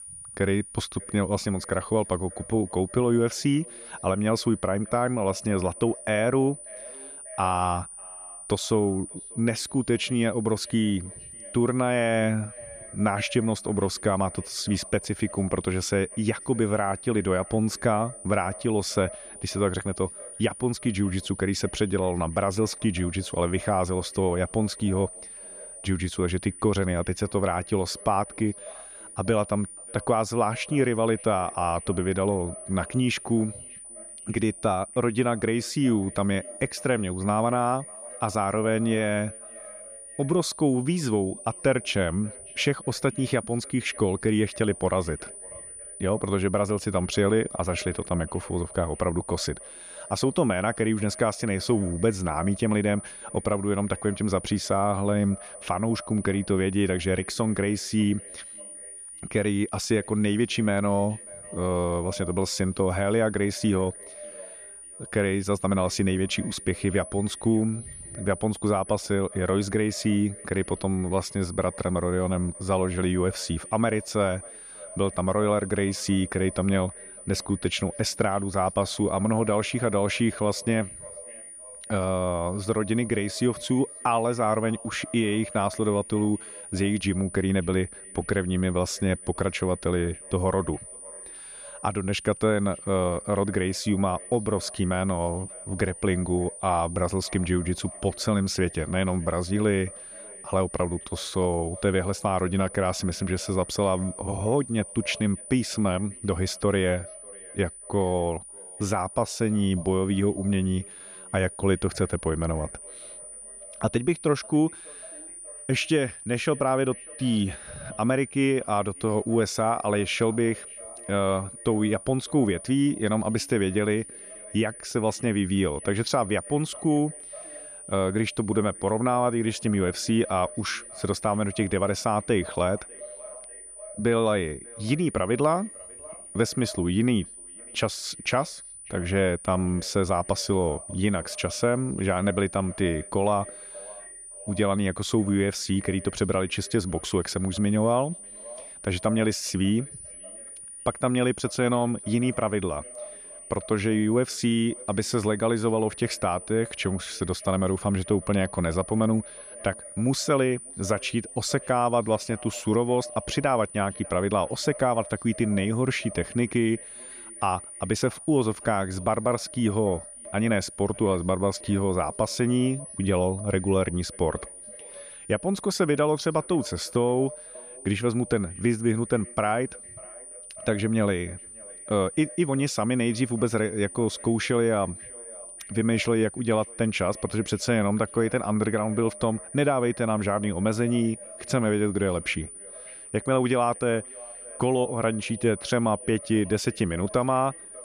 který postupně vlastně moc krachoval, pak ho koupilo UFC, ale měl svůj prime time vlastně zlatou éru a to jsou neskutečně obrovský turnaje, náštěvnost obrovská, má to svý specifikum, protože se jakoby vrátili do Japonska, vrátilo se, když se tak řekne to, japonský jiu který se předělal na brazilský jiu ale vycházelo z toho japonského jiu-jitsu, takže ty kořeny a teď se to vrátilo zpátky a byla tam taková zvláštní rivalita a to by vydalo na knížku, kdy ta rodina Gracieu tam je extrémně uznávaná a zároveň je obrovskou výzvou a terčem všech ostatních japonských škol, které je chtěli porazit. Jo, protože Brazilci tam přijeli a zašli to tam jako v opravdu kosit. A jsou to jména, které už dneska asi nejsou vůbec známý těm lidem, opravdu jenom takovým těm zapřísáhlým fanouškům, který to vědí, takže Rickson Gracie, který asi jako největší jméno, vlastně to byl syn toho Helia Gracieho, který zaznamenal asi největší úspěchy v Japonsku. V Japonsku zápasil i Royce Gracie, který potom vlastně s bratrem Rorionem založili UFC v Americe byl tam Royler Gracie, který tam měl neskutečnou estrádu zápasu a mnoho dalších a dalších vlastně z rodiny Gracieovců, ale zároveň už i jejich následovatelů z jejich gymů, který nebyli pokrevními vlastně pokračovateli toho rodu. A do dneška ten Rod Gracieů má obrovský jméno v grapplingu a v brazilském jiu po celém světě. Nejenom v Brazílii, ale opravdu, to jsou ty vyhlesná rodina, která si myslím, že se zapsala hodně tučným písmem do historie, jako zápasení bojového umění, a jakkoliv to chcete pojmenovat. A teď bych trošku ještě nešel právě do té Ameriky a do toho USA, ale šel bych tou japonskou větví, jenom abyste věděli, jak se vlastně vyvíjelo. Takže třeba v Japonsku když to budeme porovnávat, i když s tím UFC a už se dostáváme do těch 90. let, byla jiný pravidla, ve smyslu jiný čas, čas, takže tam se zápasilo jinak s časem, že nebyly tam ty kola udělané jako jsou v UFC, který to přebrali čistě z boxu, jak jsem už zmiňoval, takže tam měli svý, pak tam měli přece jenom jiný pravidla, protože UFC, aby se zlegalizovalo v těch státech, k čemu se dostaneme, doufám, že to úplně jako nezapomenu, tak museli začít osekávat vlastně tu surovost a přidávat nějaký pravidla, osekávat takový ty nejhorší techniky a aby se v úvozovkách z barbarského ani ne sportu, ale z barbarského zápasení udělal regulární sport. Japonsko se vydalo třeba tou cestou, když vezmu ten vyzdvihnutý ten Pride, takže měli i, i, oni sami nejdřív vůbec jako zkoušeli a vymýšleli, jak udělat ten čas, protože přece jenom takový ten underground byl v tom, nedávejte nám žádný omezení, chceme vědět, kdo je lepší. Jakmile uděláte kolo, ohraničíte třema, pěti, deseti minutama,